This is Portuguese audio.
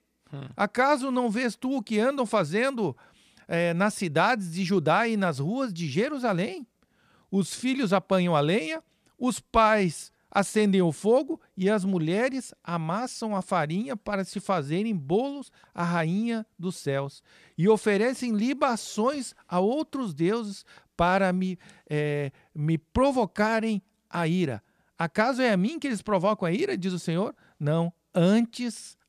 Acaso não vês tu o que andam fazendo? É, nas cidades de Judá e nas ruas de Jerusalém. Os filhos apanham a lenha, os pais acendem o fogo e as mulheres amassam a farinha para se fazerem bolos à rainha dos céus e oferecem libações a outros deuses para me, é, me provocarem a ira. Acaso é a mim que eles provocam a ira? Diz o Senhor? Não, antes